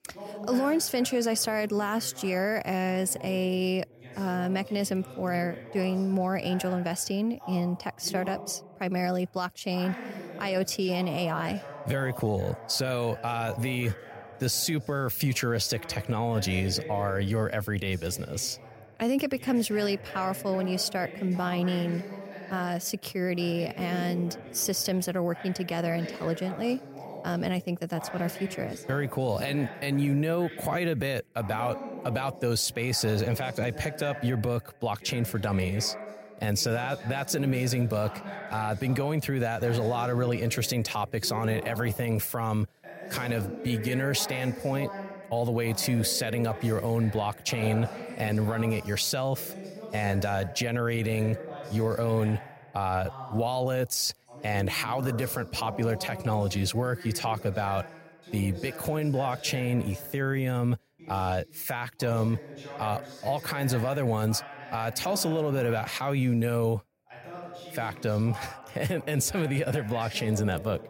Uh, Lawrence Ventures I started last year as a uh, mechanism for doing more angel investing in tech startups, primarily blockchain, IoT, and AI. Very cool. So uh, the the super futuristic technologies are your everyday business. I think it becomes really powerful when you start combining uh, security and systems that are working together intelligently. Um, and I think that that's what our future is. Very cool. And and you know quite a bit about. About those spaces. In fact, I picked up your book, Blockchain for Dummies. And so that, that's an amazing book. I've uh, been going through that. There's a lot of really interesting topics on it, everything from kind of beginner standpoint all the way to setting up your own blockchain and running it yourself and uh, generating your own uh, wallets and how the different popular technologies work. You talk about the Bitcoin blockchain, Ethereum. Uh, Factum, uh, all kinds of other ones. Uh, tell us a little bit about how you know Factum and, and some of the other blockchains in that book.